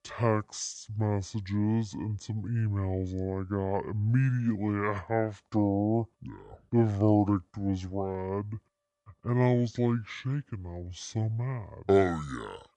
text messages and some emails that I got immediately after yeah. the verdict was read, and I was like shaking. I was so mad. Oh, yeah.